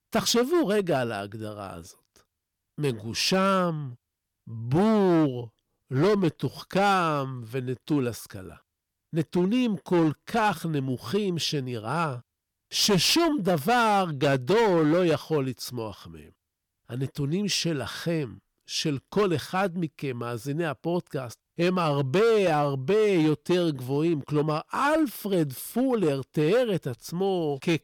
תחשבו רגע על ההגדרה הזאת. מגושם, בור, לא מתוחכם ונטול השכלה. נתונים כל כך נמוכים שנראה ששום דבר גדול לא יכול לצמוח מהם. הנתונים שלכם, של כל אחד מכם, מאזיני הפודקאסט, הם הרבה הרבה יותר גבוהים. כלומר, אלפרד פולר תיאר את עצמו